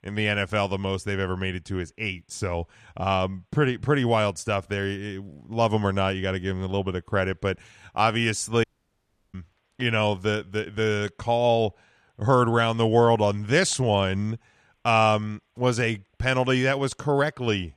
in the NFL, the most they've ever made it to is eight. So, um, pretty pretty wild stuff there. Love them or not, you got to give them a little bit of credit. But obviously, you know the, the the call heard around the world on this one um, was a penalty that was correctly